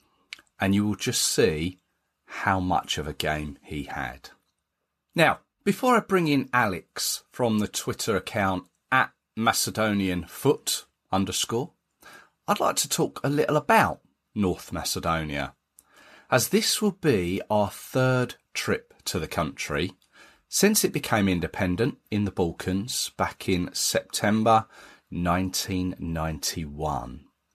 and you will just see how much of a game he had. Now, before I bring in Alex from the Twitter account at Macedonian Foot underscore, I'd like to talk a little about North Macedonia, as this will be our third trip to the country since it became independent in the Balkans back in September